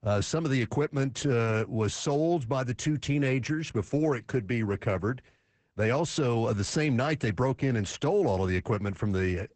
uh, some of the equipment uh, was sold by the two teenagers before it could be recovered they also the same night they broke in and stole all of the equipment from the